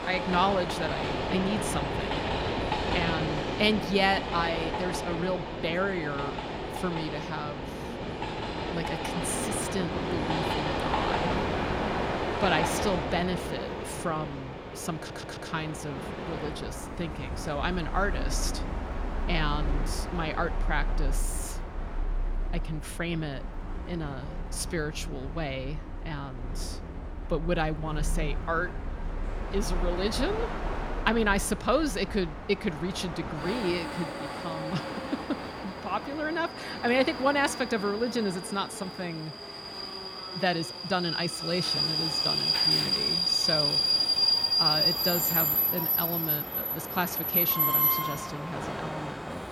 I acknowledge that I I need something mm. and and yet I there's a real barrier for me to have like a consistent belief in god mm-hmm. but i still benefit from some kinds of religious thinking so i'm an artist and my art practice i can frame it in a spiritual way and but would i want to say art is a religion right. i mean i suppose it could it could reach a degree it could become Popular enough. I mean, I think one aspect of a religion is it's not something that is done in isolation. It is done in community. You know. So uh, it does have an element, uh, this classification that I'm suggesting has an element of